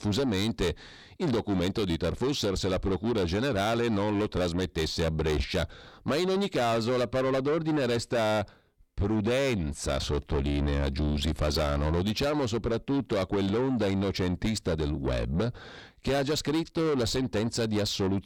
il documento di Tarfusser se la Procura Generale non lo trasmettesse a Brescia. Ma in ogni caso la parola d'ordine resta prudenza, sottolinea Giusi Fasano, lo diciamo soprattutto a quell'onda innocentista del web, che ha già scritto la sentenza di